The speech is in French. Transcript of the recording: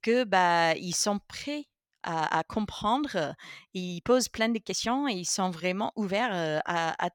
que ben, ils sont prêts à, à comprendre, ils posent plein de questions et ils sont vraiment ouverts euh, à, à